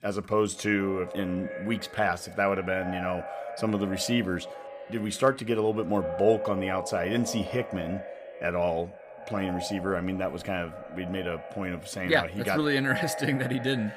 as opposed to if in weeks past if that would have been you know some of the receivers did we start to get a little bit more bulk on the outside I didn't see Hickman at all playing receiver. I mean, that was kind of, we'd made a point of saying that yeah, he that's got really interesting that he didn't,